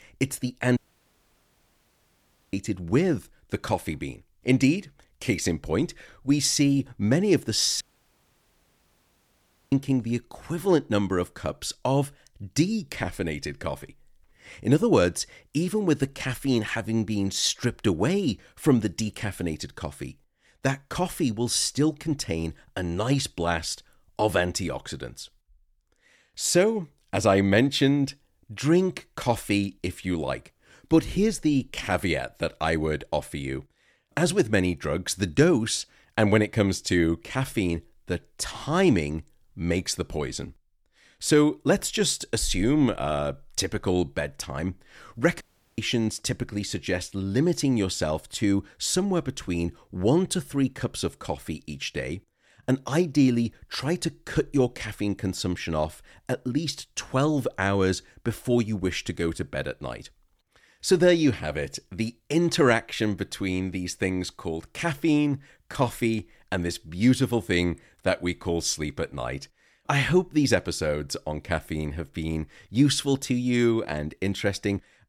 it's the antioxidants associated with the coffee bean. Indeed, case in point, we see many of the same drinking the equivalent number of cups of decaffeinated coffee. In other words, even with the caffeine having been stripped away from the decaffeinated coffee, that coffee will still contain a nice blast of antioxidants. So, as I mentioned, drink coffee if you like. But here's the caveat that I would offer you. As with many drugs, the dose, and when it comes to caffeine, the timing, makes the poison. So let's just assume a uh, typical bedtime. Recommendations typically suggest limiting yourself to somewhere between one to three cups of coffee each day, and ideally try to cut your caffeine consumption off at least 12 hours before you wish to go to bed at night. So there you have it the interaction between these things called caffeine, coffee, and this beautiful thing that we call sleep at night. I hope these episodes on caffeine have been useful to you and interesting.